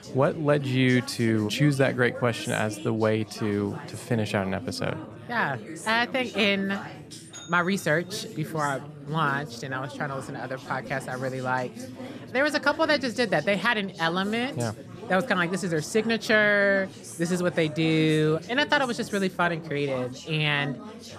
What led you to choose that great question as the way to to finish out an episode? Yeah, I think in my research before I launched and I was trying to listen to other podcasts I really liked. There was a couple that just did that. They had an element yeah. That was kind of like, this is their signature. This is what they do. And I thought it was just really fun and creative. And